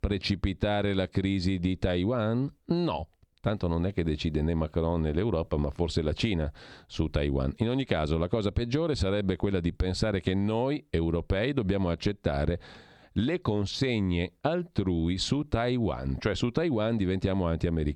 precipitare la crisi di Taiwan? No. Tanto non è che decide né Macron né l'Europa, ma forse la Cina su Taiwan. In ogni caso la cosa peggiore sarebbe quella di pensare che noi europei dobbiamo accettare le consegne altrui su Taiwan. Cioè su Taiwan diventiamo